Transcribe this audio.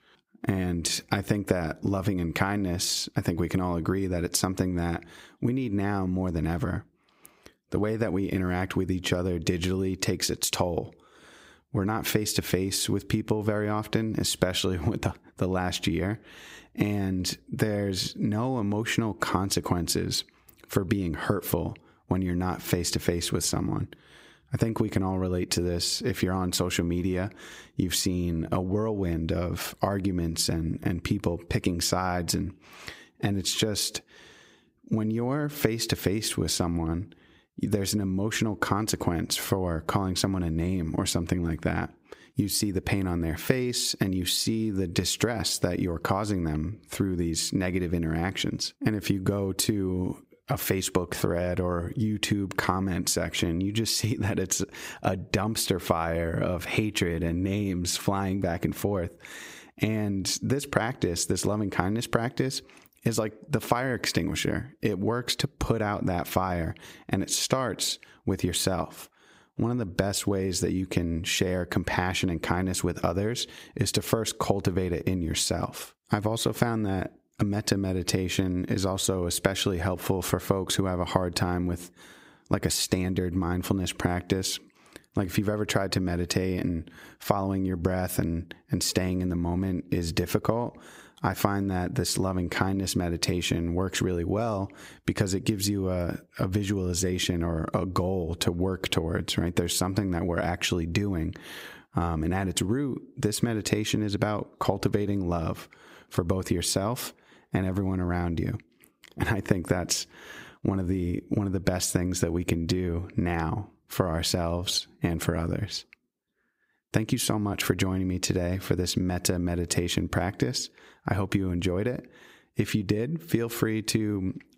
And I think that loving and kindness, I think we can all agree that it's something that. We need now more than ever. The way that we interact with each other digitally takes its toll. We're not face to face with people very often, especially with the last year, and there's no emotional consequences for being hurtful when you're not face to face with someone. I think we can all relate to this. If you're on social media, you've seen a whirlwind of arguments and, and people picking sides and and it's just when you're face to face with someone, there's an emotional consequence for calling someone a name or something like that. You see the pain on their face and you see the distress that you're causing them through these negative interactions. And if you go to a Facebook thread or YouTube comment section, you just see that it's a dumpster fire of hatred and names flying back and forth. And this practice, this loving kindness practice, is like the fire extinguisher it works to put out that fire and it starts with yourself one of the best ways that you can share compassion and kindness with others is to first cultivate it in yourself i've also found that a meta meditation is also especially helpful for folks who have a hard time with like a standard mindfulness practice like if you've ever tried to meditate and following your breath and and staying in the moment is difficult I find that this loving kindness meditation works really well because it gives you a, a visualization or a goal to work towards. Right there's something that we're actually doing, um, and at its root, this meditation is about cultivating love for both yourself and everyone around you. And I think that's one of the one of the best things that we can do now for ourselves and for others. Thank you so much for joining me today for this meta meditation practice. I hope you enjoyed it. If you did, feel free to